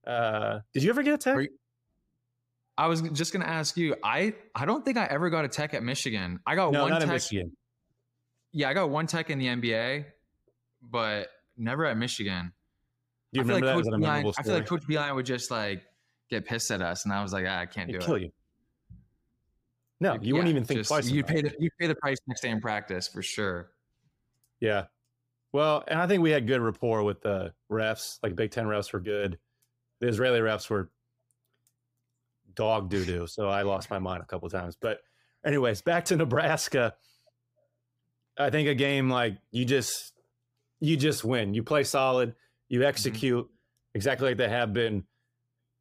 Uh, Did you ever get a tech? I was just going to ask you. I, I don't think I ever got a tech at Michigan. I got no, one not tech. At Michigan. Yeah, I got one tech in the NBA, but never at Michigan. Do you I remember like that? that story? I feel like Coach B Lyon would just like get pissed at us. And I was like, ah, I can't do It'd it. Kill you. No, you like, yeah, wouldn't even think just, twice. You'd, about it. Pay the, you'd pay the price next day in practice for sure. Yeah. Well, and I think we had good rapport with the refs. Like Big Ten refs were good. The Israeli refs were dog doo doo so i lost my mind a couple of times but anyways back to nebraska i think a game like you just you just win you play solid you execute mm-hmm. exactly like they have been